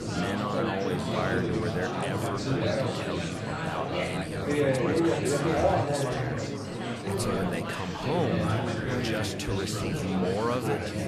Men aren't always wired to where they're ever going to tell you about any of it. That's why it's called silent despair. And so when they come home just to receive more of it,